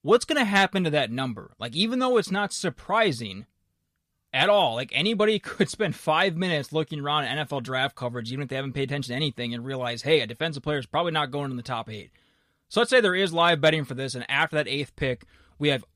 what's going to happen to that number like even though it's not surprising at all like anybody could spend five minutes looking around at nfl draft coverage even if they haven't paid attention to anything and realize hey a defensive player is probably not going in the top eight so let's say there is live betting for this and after that eighth pick we have